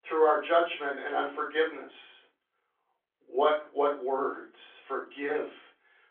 through our judgment and unforgiveness. What, what words? Forgive